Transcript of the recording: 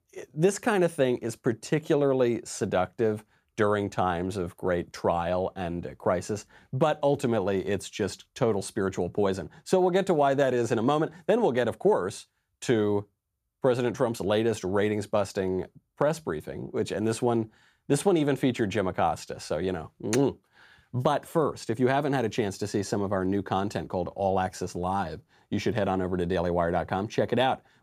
This kind of thing is particularly seductive during times of great trial and uh, crisis, but ultimately it's just total spiritual poison. So we'll get to why that is in a moment. Then we'll get, of course, to President Trump's latest ratings busting press briefing, which and this one this one even featured Jim Acosta, so you know. But first, if you haven't had a chance to see some of our new content called All Access Live, you should head on over to dailywire.com, check it out.